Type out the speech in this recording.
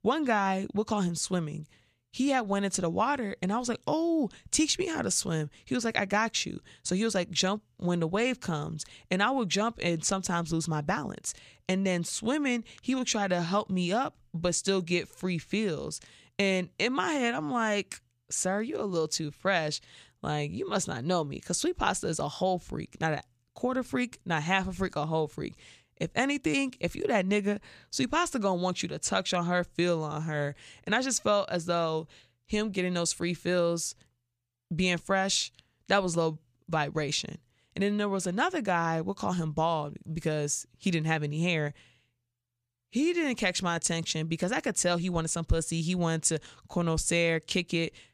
one guy we'll call him swimming he had went into the water and I was like oh teach me how to swim he was like i got you so he was like jump when the wave comes and i would jump and sometimes lose my balance and then swimming he would try to help me up but still get free feels and in my head i'm like sir you are a little too fresh like, you must not know me because Sweet Pasta is a whole freak, not a quarter freak, not half a freak, a whole freak. If anything, if you that nigga, Sweet Pasta gonna want you to touch on her, feel on her. And I just felt as though him getting those free feels, being fresh, that was low vibration. And then there was another guy, we'll call him Bald because he didn't have any hair. He didn't catch my attention because I could tell he wanted some pussy, he wanted to cornucere, kick it.